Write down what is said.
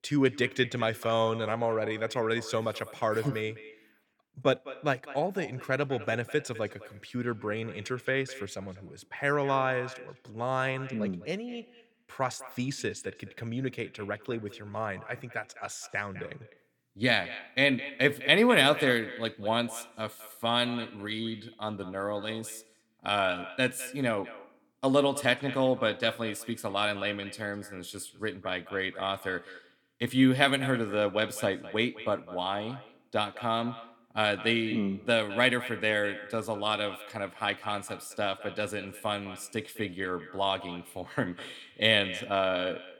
too addicted to my phone and I'm already that's already so much a part of me. But like all the incredible benefits of like a computer brain interface for someone who is paralyzed or blind, mm. like any prosthesis that could communicate directly with your mind. I think that's astounding. Yeah. And if anyone out there like wants a fun read on the neural lace, uh that's, you know, a little technical, but definitely speaks a lot in layman terms and it's just written by a great author. If you haven't heard of the website waitbutwhy dot com, uh they mm. the writer for there does a lot of kind of high concept stuff, but does it in fun stick figure blogging form. And